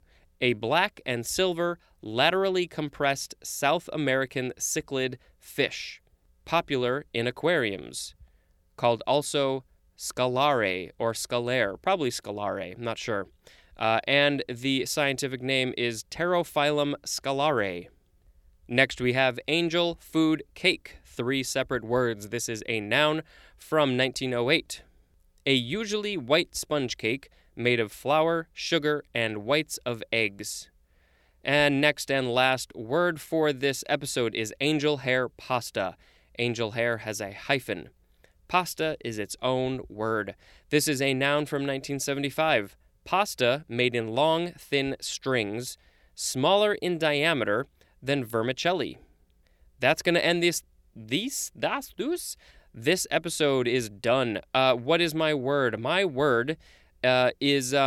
a black and silver laterally compressed South American cichlid fish, popular in aquariums. Called also scalare or scalare, probably scalare, I'm not sure. Uh, and the scientific name is Pterophyllum scalare. Next we have angel food cake, three separate words. This is a noun from nineteen oh eight. A usually white sponge cake made of flour, sugar, and whites of eggs. And next and last word for this episode is angel hair pasta. Angel hair has a hyphen. Pasta is its own word. This is a noun from 1975. Pasta made in long, thin strings, smaller in diameter than vermicelli. That's gonna end this. This das dus. This episode is done. Uh, what is my word? My word uh, is,